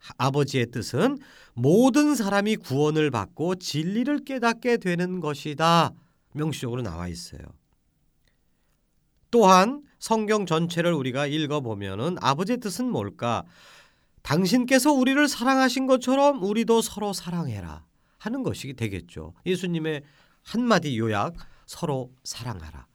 아버지의 뜻은 모든 사람이 구원을 받고 진리를 깨닫게 되는 것이다. 명시적으로 나와 있어요. 또한 성경 전체를 우리가 읽어보면 은 아버지의 뜻은 뭘까? 당신께서 우리를 사랑하신 것처럼 우리도 서로 사랑해라 하는 것이 되겠죠. 예수님의 한마디 요약 서로 사랑하라